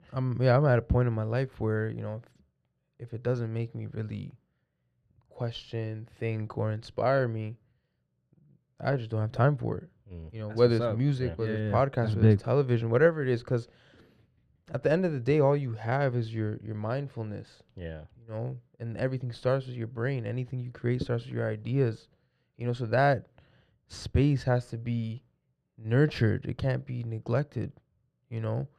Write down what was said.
yeah. I'm yeah, I'm at a point in my life where you know. If if it doesn't make me really question think or inspire me i just don't have time for it mm. you know whether it's, music, yeah. Whether, yeah, it's yeah. Podcasts, whether it's music whether it's podcast whether it's television whatever it is because at the end of the day all you have is your your mindfulness yeah you know and everything starts with your brain anything you create starts with your ideas you know so that space has to be nurtured it can't be neglected you know,